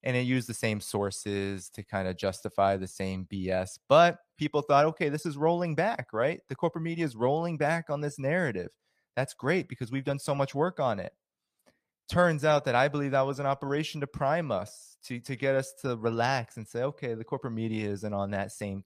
And it used the same sources to kind of justify the same BS. But people thought, okay, this is rolling back, right? The corporate media is rolling back on this narrative. That's great because we've done so much work on it. Turns out that I believe that was an operation to prime us to, to get us to relax and say, okay, the corporate media isn't on that same